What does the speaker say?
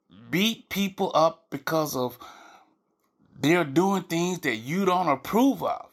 beat people up because of they're doing things that you don't approve of